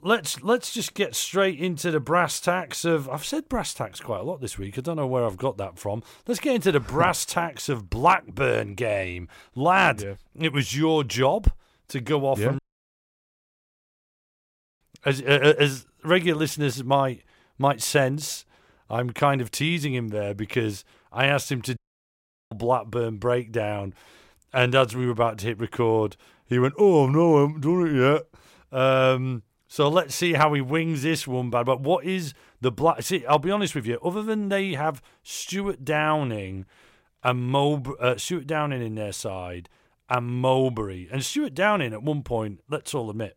let's let's just get straight into the brass tacks of. I've said brass tacks quite a lot this week. I don't know where I've got that from. Let's get into the brass tacks of Blackburn game, lad. Yeah. It was your job to go off yeah. and as as regular listeners might might sense. I'm kind of teasing him there because I asked him to Blackburn breakdown, and as we were about to hit record, he went, "Oh no, I haven't done it yet." Um, so let's see how he wings this one, bad. But what is the black? I'll be honest with you. Other than they have Stuart Downing and Mow- uh Stuart Downing in their side and Mowbray and Stuart Downing at one point. Let's all admit